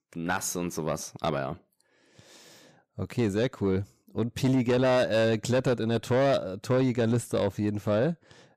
ja. nass und sowas. Aber ja. Okay, sehr cool. Und Pili Gella, äh, klettert in der Tor- Torjägerliste auf jeden Fall.